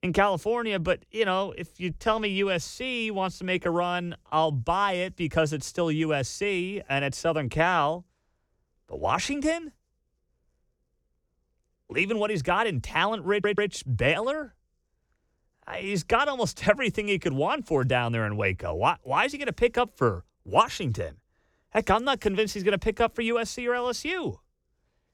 in California, but, you know, if you tell me USC wants to make a run, I'll buy it because it's still USC and it's Southern Cal. But Washington? Leaving what he's got in talent rich Baylor? He's got almost everything he could want for down there in Waco. Why, why is he going to pick up for? Washington, heck, I'm not convinced he's going to pick up for USC or LSU